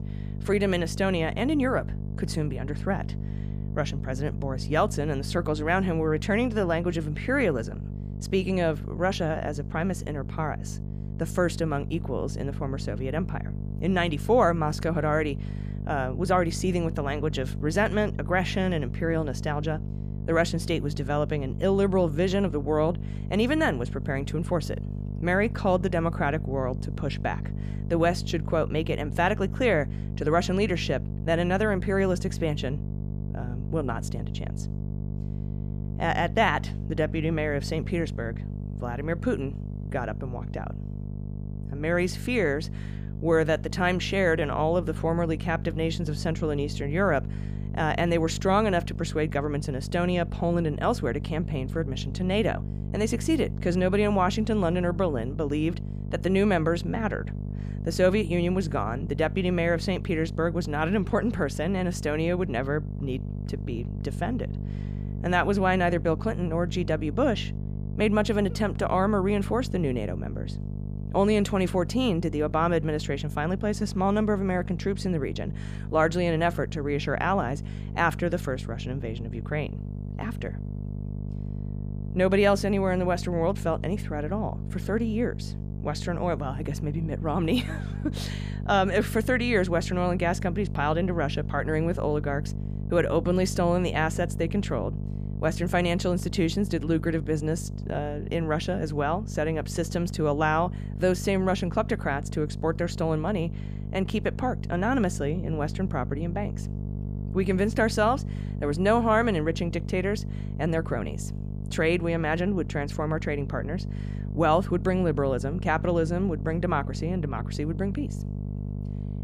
freedom in estonia and in europe could soon be under threat russian president boris yeltsin and the circles around him were returning to the language of imperialism speaking of russia as a primus inter pares the first among equals in the former soviet empire in 94 moscow had already uh, was already seething with the language of resentment aggression and imperial nostalgia the russian state was developing an illiberal vision of the world and even then was preparing to enforce it Mary called the democratic world to push back. The West should, quote, make it emphatically clear to the Russian leadership that another imperialist expansion um, will not stand a chance. A- at that, the deputy mayor of St. Petersburg, Vladimir Putin, got up and walked out. And Mary's fears were that the time shared in all of the formerly captive nations of Central and Eastern Europe, uh, and they were strong enough to persuade governments in Estonia, Poland, and elsewhere to campaign for admission to NATO. And they succeeded because nobody in Washington, London, or Berlin believed that the new members mattered. The Soviet Union was gone, the deputy mayor of St. Petersburg was not an important person, and Estonia would never need to be defended. And that was why neither Bill Clinton nor G.W. Bush made much of an attempt to arm or reinforce the new NATO members. Only in 2014 did the Obama administration finally place a small number of American troops in the region, largely in an effort to reassure allies after the first Russian invasion of Ukraine. After. Nobody else anywhere in the Western world felt any threat at all. For 30 years, Western oil, well, I guess maybe Mitt Romney, um, for 30 years, Western oil and gas companies piled into Russia, partnering with oligarchs who had openly stolen the assets they controlled. Western financial institutions did lucrative business uh, in Russia as well, setting up systems to allow those same Russian kleptocrats to export their stolen money and keep it parked anonymously in Western property and banks. We convinced ourselves there was no harm in enriching dictators and their cronies trade we imagined would transform our trading partners wealth would bring liberalism capitalism would bring democracy and democracy would bring peace